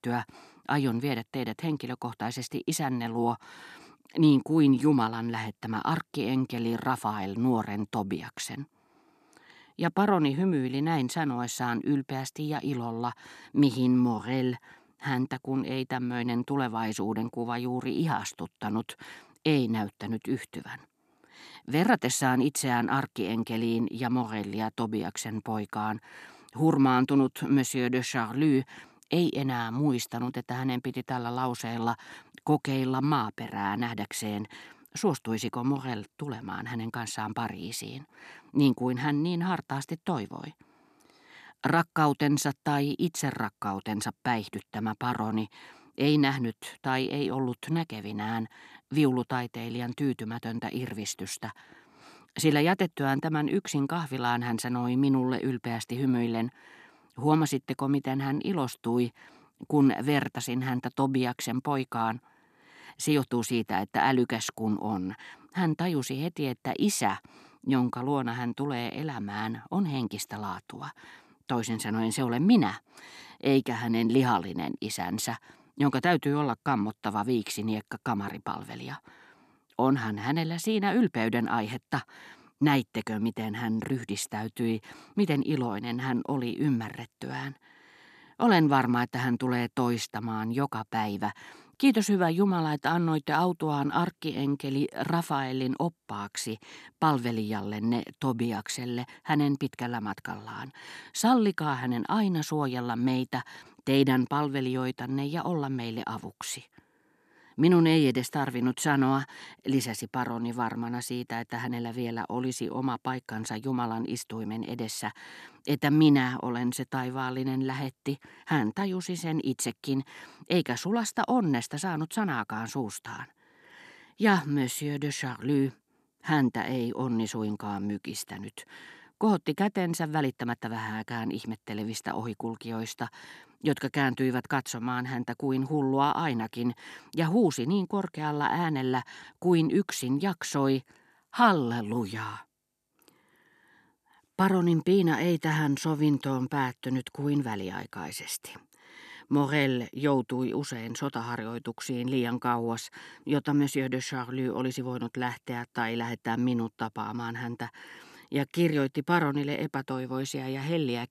aion viedä teidät henkilökohtaisesti isänneluo, niin kuin Jumalan lähettämä arkkienkeli Rafael nuoren Tobiaksen. Ja paroni hymyili näin sanoessaan ylpeästi ja ilolla, mihin Morel, häntä kun ei tämmöinen tulevaisuuden kuva juuri ihastuttanut, ei näyttänyt yhtyvän. Verratessaan itseään arkkienkeliin ja Morellia Tobiaksen poikaan, hurmaantunut monsieur de Charlie ei enää muistanut, että hänen piti tällä lauseella kokeilla maaperää nähdäkseen, suostuisiko Morel tulemaan hänen kanssaan Pariisiin, niin kuin hän niin hartaasti toivoi. Rakkautensa tai itserakkautensa päihdyttämä paroni ei nähnyt tai ei ollut näkevinään viulutaiteilijan tyytymätöntä irvistystä, sillä jätettyään tämän yksin kahvilaan hän sanoi minulle ylpeästi hymyillen, huomasitteko miten hän ilostui, kun vertasin häntä Tobiaksen poikaan, se siitä, että älykäs kun on. Hän tajusi heti, että isä, jonka luona hän tulee elämään, on henkistä laatua. Toisin sanoen se ole minä, eikä hänen lihallinen isänsä, jonka täytyy olla kammottava viiksi niekka kamaripalvelija. Onhan hänellä siinä ylpeyden aihetta. Näittekö, miten hän ryhdistäytyi, miten iloinen hän oli ymmärrettyään. Olen varma, että hän tulee toistamaan joka päivä, Kiitos hyvä Jumala, että annoitte autuaan arkkienkeli Rafaelin oppaaksi palvelijallenne Tobiakselle hänen pitkällä matkallaan. Sallikaa hänen aina suojella meitä, teidän palvelijoitanne ja olla meille avuksi. Minun ei edes tarvinnut sanoa, lisäsi Paroni varmana siitä, että hänellä vielä olisi oma paikkansa Jumalan istuimen edessä, että minä olen se taivaallinen lähetti. Hän tajusi sen itsekin, eikä sulasta onnesta saanut sanaakaan suustaan. Ja Monsieur de Charlie häntä ei onni suinkaan mykistänyt kohotti kätensä välittämättä vähääkään ihmettelevistä ohikulkijoista, jotka kääntyivät katsomaan häntä kuin hullua ainakin, ja huusi niin korkealla äänellä kuin yksin jaksoi, hallelujaa. Paronin piina ei tähän sovintoon päättynyt kuin väliaikaisesti. Morelle joutui usein sotaharjoituksiin liian kauas, jota Monsieur de Charlie olisi voinut lähteä tai lähettää minut tapaamaan häntä ja kirjoitti paronille epätoivoisia ja helliä